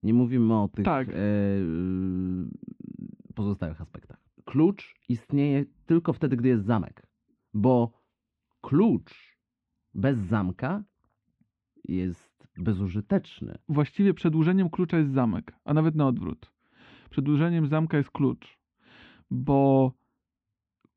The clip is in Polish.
nie mówimy o tych tak. yy, pozostałych aspektach. Klucz istnieje tylko wtedy, gdy jest zamek. Bo klucz bez zamka. Jest bezużyteczny. Właściwie przedłużeniem klucza jest zamek, a nawet na odwrót. Przedłużeniem zamka jest klucz, bo